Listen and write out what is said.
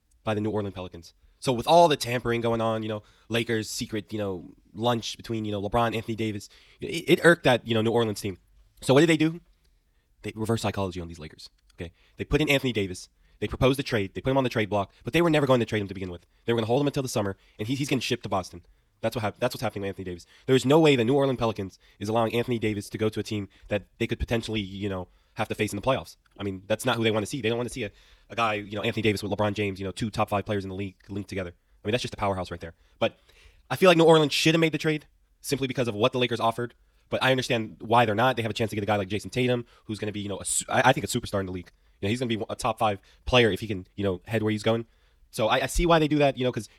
by the New Orleans Pelicans. So, with all the tampering going on, you know, Lakers' secret, you know, lunch between you know LeBron Anthony Davis it, it irked that you know New Orleans team so what did they do they reverse psychology on these Lakers okay they put in Anthony Davis they proposed a trade they put him on the trade block but they were never going to trade him to begin with they were going to hold him until the summer and he he's getting shipped to Boston that's what hap- that's what's happening with Anthony Davis there is no way the New Orleans Pelicans is allowing Anthony Davis to go to a team that they could potentially you know have to face in the playoffs i mean that's not who they want to see they don't want to see a, a guy you know anthony davis with lebron james you know two top five players in the league linked together i mean that's just a powerhouse right there but i feel like new orleans should have made the trade simply because of what the lakers offered but i understand why they're not they have a chance to get a guy like jason tatum who's going to be you know a su- I, I think a superstar in the league you know he's going to be a top five Player, if he can, you know, head where he's going. So I, I see why they do that, you know, because